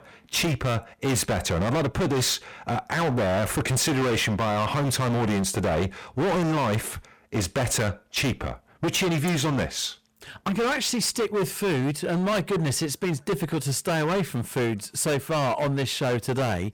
Cheaper is better. And I'd like to put this uh, out there for consideration by our home time audience today. What in life is better, cheaper? Richie, any views on this? I'm going to actually stick with food. And my goodness, it's been difficult to stay away from food so far on this show today.